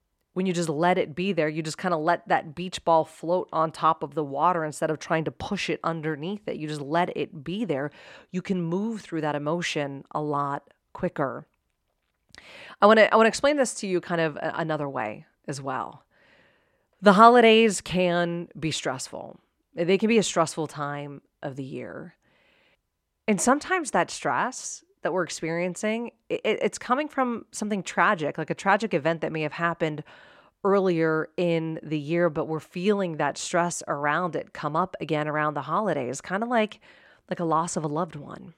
when you just let it be there, you just kind of let that beach ball float on top of the water instead of trying to push it underneath it, you just let it be there. You can move through that emotion a lot quicker. I wanna, I wanna explain this to you kind of a, another way as well. The holidays can be stressful, they can be a stressful time of the year and sometimes that stress that we're experiencing it, it's coming from something tragic like a tragic event that may have happened earlier in the year but we're feeling that stress around it come up again around the holidays kind of like like a loss of a loved one